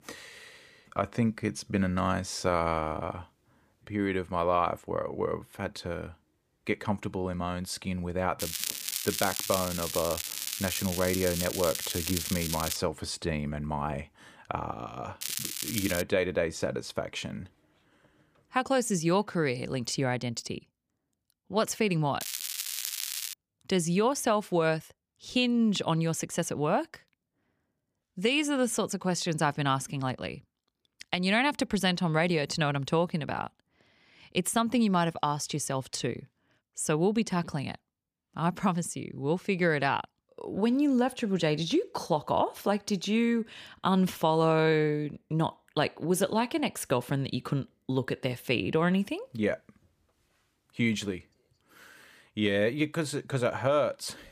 I think it's been a nice uh, period of my life where, where I've had to get comfortable in my own skin without the, the backbone of a national radio network to give me my self-esteem and my, uh, you know, day-to-day satisfaction. How close is your career linked to your identity? What's feeding what? Does your self worth hinge on your success at work? These are the sorts of questions I've been asking lately. And you don't have to present on radio to know what I'm talking about. It's something you might have asked yourself too. So we'll be tackling it. I promise you, we'll figure it out. When you left Triple J, did you clock off? Like, did you unfollow, not like, was it like an ex girlfriend that you couldn't look at their feed or anything? Yeah, hugely. Yeah, because because it hurts.